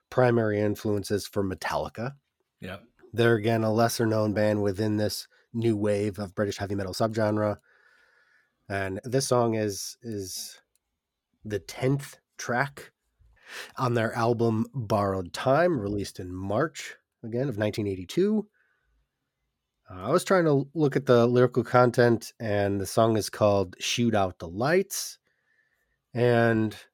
primary influences for Metallica. Yeah, they're again a lesser-known band within this new wave of British heavy metal subgenre, and this song is is the 10th track on their album Borrowed Time released in March again of 1982 uh, I was trying to look at the lyrical content and the song is called Shoot Out the Lights and